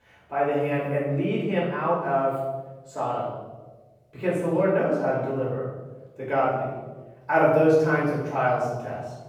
by the hand and lead him out of. Sodom, because the Lord knows how to deliver the godly out of those times of trials and tests.